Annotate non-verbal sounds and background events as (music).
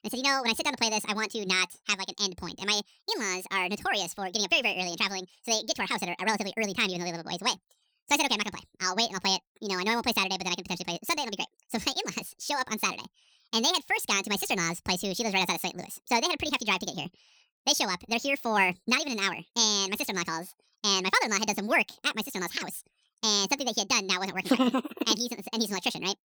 and I said, you know, when I sit down to play this, I want to not have like an end point. Am I. In laws are notorious for getting up very, very early and traveling. So they get to our house at a, a relatively early time, even though they live a ways away. So I said, okay, I'm not going to play. I'll wait and I'll play it. You know, I know I won't play Saturday, but then I can potentially play Sunday and it'll be great. So my in laws show up on Saturday and they had first gone to my sister in law's place, who she lives right outside of St. Louis. So they had a pretty hefty drive to get here. They show up, they're here for not even an hour. And my sister in law calls, and my father in law had done some work at my sister in law's house, and something that he had done now wasn't working, (laughs) and he's an, and he's an electrician, right?